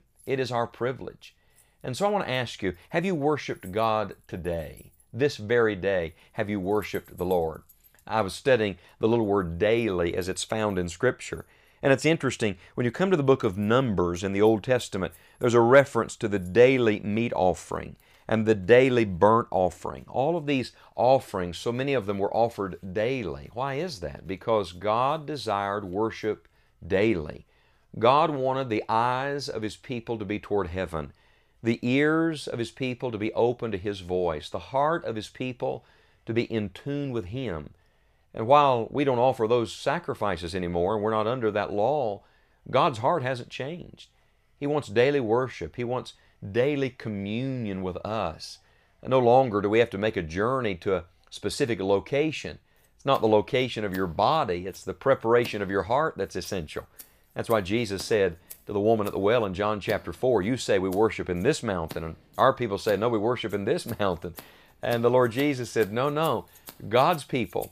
It is our privilege. And so I want to ask you have you worshiped God today? This very day, have you worshiped the Lord? I was studying the little word daily as it's found in Scripture. And it's interesting, when you come to the book of Numbers in the Old Testament, there's a reference to the daily meat offering and the daily burnt offering. All of these offerings, so many of them, were offered daily. Why is that? Because God desired worship daily. God wanted the eyes of His people to be toward heaven, the ears of His people to be open to His voice, the heart of His people to be in tune with Him and while we don't offer those sacrifices anymore and we're not under that law god's heart hasn't changed he wants daily worship he wants daily communion with us and no longer do we have to make a journey to a specific location. it's not the location of your body it's the preparation of your heart that's essential that's why jesus said to the woman at the well in john chapter four you say we worship in this mountain and our people say no we worship in this mountain and the lord jesus said no no god's people.